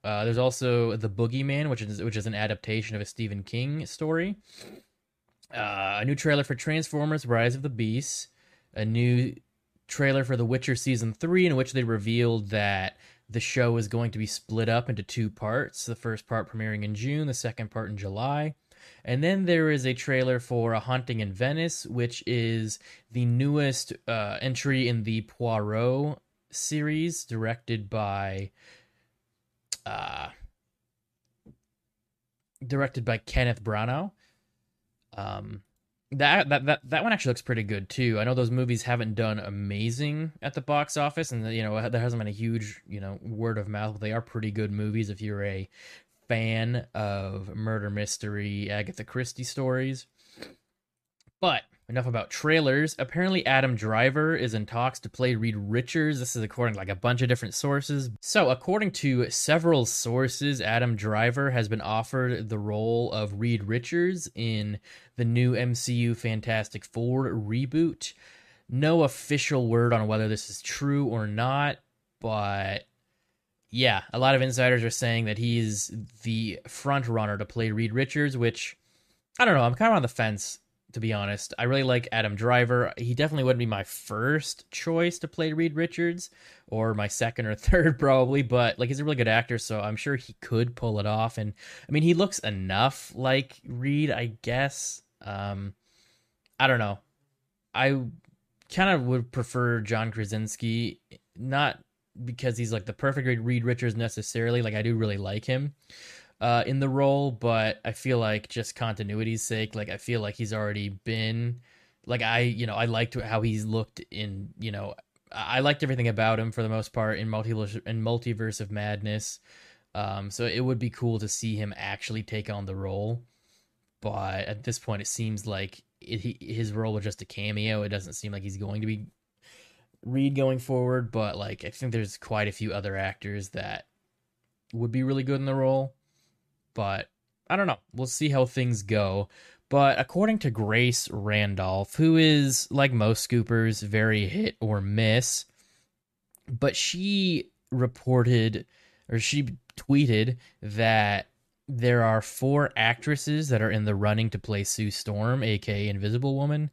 there's also The Boogeyman, which is which is an adaptation of a Stephen King story. Uh, a new trailer for Transformers: Rise of the Beasts. A new trailer for The Witcher season three, in which they revealed that. The show is going to be split up into two parts. The first part premiering in June, the second part in July, and then there is a trailer for a haunting in Venice, which is the newest uh, entry in the Poirot series, directed by uh, directed by Kenneth Branagh. Um, that, that that that one actually looks pretty good too. I know those movies haven't done amazing at the box office and the, you know there hasn't been a huge, you know, word of mouth, but they are pretty good movies if you're a fan of murder mystery Agatha Christie stories. But Enough about trailers. Apparently Adam Driver is in talks to play Reed Richards. This is according to like a bunch of different sources. So, according to several sources, Adam Driver has been offered the role of Reed Richards in the new MCU Fantastic Four reboot. No official word on whether this is true or not, but yeah, a lot of insiders are saying that he's the front runner to play Reed Richards, which I don't know, I'm kind of on the fence to be honest, I really like Adam Driver. He definitely wouldn't be my first choice to play Reed Richards or my second or third probably, but like he's a really good actor so I'm sure he could pull it off and I mean he looks enough like Reed, I guess. Um I don't know. I kind of would prefer John Krasinski, not because he's like the perfect Reed Richards necessarily, like I do really like him. Uh, in the role but i feel like just continuity's sake like i feel like he's already been like i you know i liked how he's looked in you know i, I liked everything about him for the most part in multi- in multiverse of madness um, so it would be cool to see him actually take on the role but at this point it seems like it, he, his role was just a cameo it doesn't seem like he's going to be Reed going forward but like i think there's quite a few other actors that would be really good in the role but I don't know. We'll see how things go. But according to Grace Randolph, who is like most Scoopers, very hit or miss, but she reported or she tweeted that there are four actresses that are in the running to play Sue Storm, AKA Invisible Woman.